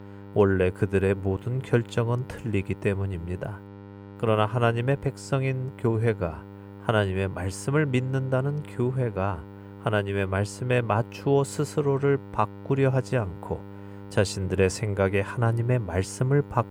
원래 그들의 모든 결정은 틀리기 때문입니다. 그러나 하나님의 백성인 교회가 하나님의 말씀을 믿는다는 교회가 하나님의 말씀에 맞추어 스스로를 바꾸려 하지 않고 자신들의 생각에 하나님의 말씀을